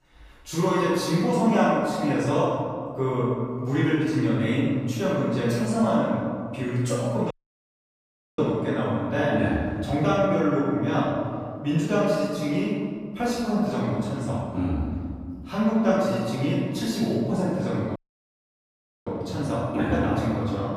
주로 이제 진보 성향층에서 그 무리를 빚은 연예인 출연 금지에 찬성하는 비율이 조금 더 높게 나오는데 예. 정당별로 보면 민주당 지지층이 80% 정도 찬성, 음. 한국당 지지층이 75% 정도 찬성, 약간 네. 낮은 거죠.